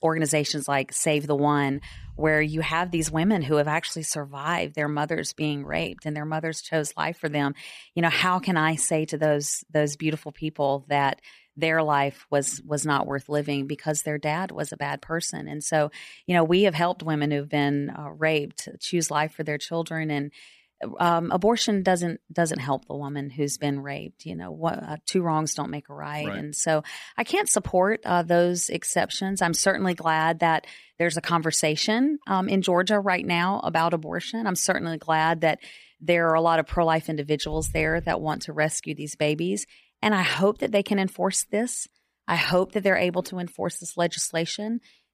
organizations like save the one where you have these women who have actually survived their mothers being raped and their mothers chose life for them you know how can i say to those those beautiful people that their life was was not worth living because their dad was a bad person and so you know we have helped women who've been uh, raped choose life for their children and um, abortion doesn't doesn't help the woman who's been raped. You know, what, uh, two wrongs don't make a right, right. and so I can't support uh, those exceptions. I'm certainly glad that there's a conversation um, in Georgia right now about abortion. I'm certainly glad that there are a lot of pro life individuals there that want to rescue these babies, and I hope that they can enforce this. I hope that they're able to enforce this legislation.